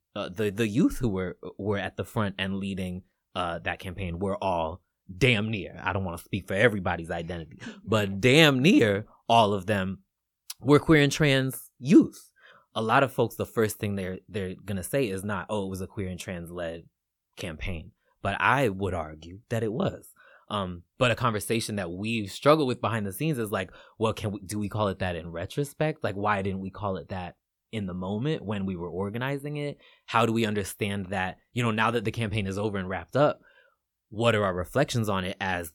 the the youth who were were at the front and leading, uh, that campaign were all damn near. I don't want to speak for everybody's identity, but damn near all of them were queer and trans youth. A lot of folks, the first thing they're they're gonna say is not, oh, it was a queer and trans led campaign but i would argue that it was um but a conversation that we've struggled with behind the scenes is like well can we do we call it that in retrospect like why didn't we call it that in the moment when we were organizing it how do we understand that you know now that the campaign is over and wrapped up what are our reflections on it as